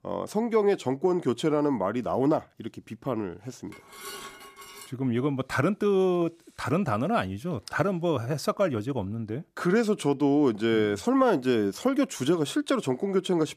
어 성경의 정권 교체라는 말이 나오나 이렇게 비판을 했습니다. 지금 이건 뭐 다른 뜻, 다른 단어는 아니죠. 다른 뭐 해석할 여지가 없는데? 그래서 저도 이제 음. 설마 이제 설교 주제가 실제로 정권 교체인가